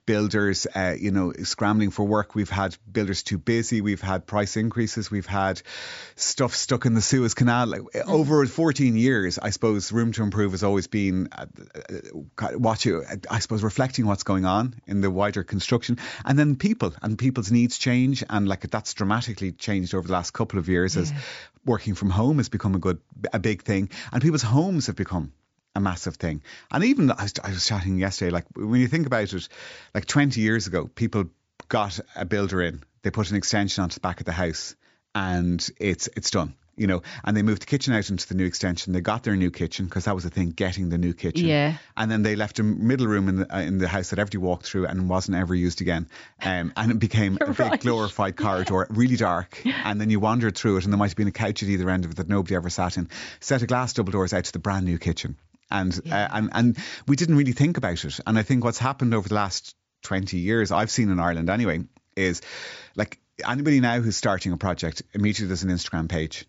builders, uh, you know, scrambling for work. We've had builders too busy. We've had price increases. We've had stuff stuck in the sewers canal. Like, over 14 years, I suppose, room to improve has always been. Uh, uh, watch you, uh, I suppose, reflecting what's going on in the wider construction, and then people and people. People's needs change, and like that's dramatically changed over the last couple of years. Yeah. As working from home has become a good, a big thing, and people's homes have become a massive thing. And even I was chatting yesterday, like when you think about it, like twenty years ago, people got a builder in, they put an extension onto the back of the house, and it's it's done you know, and they moved the kitchen out into the new extension. They got their new kitchen because that was the thing, getting the new kitchen. Yeah. And then they left a middle room in the, uh, in the house that everybody walked through and wasn't ever used again. Um, and it became right. a big glorified corridor, yeah. really dark. And then you wandered through it and there might have been a couch at either end of it that nobody ever sat in. Set of glass double doors out to the brand new kitchen. And, yeah. uh, and, and we didn't really think about it. And I think what's happened over the last 20 years, I've seen in Ireland anyway, is like anybody now who's starting a project, immediately there's an Instagram page